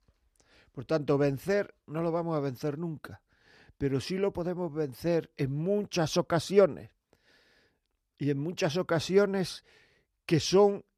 Por tanto, vencer no lo vamos a vencer nunca, pero sí lo podemos vencer en muchas ocasiones. Y en muchas ocasiones que son